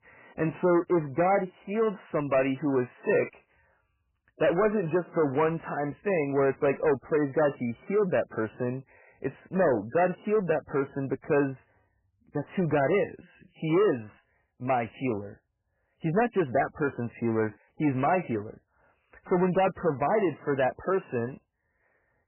And so if God healed somebody who was sick, that wasn't just a one time thing where it's like, oh, praise God, He healed that person. It's no, God healed that person because that's who God is. He is my healer. He's not just that person's healer, he's my healer. So when God provided for that person,